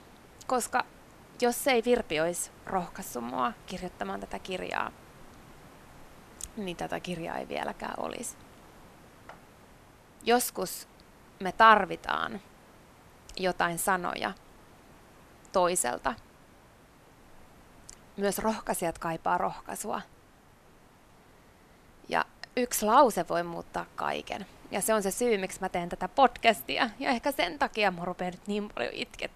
koska jos ei Virpi olisi rohkaissut mua kirjoittamaan tätä kirjaa, niin tätä kirjaa ei vieläkään olisi. Joskus me tarvitaan jotain sanoja toiselta. Myös rohkaisijat kaipaa rohkaisua. Ja yksi lause voi muuttaa kaiken. Ja se on se syy, miksi mä teen tätä podcastia. Ja ehkä sen takia mä rupean nyt niin paljon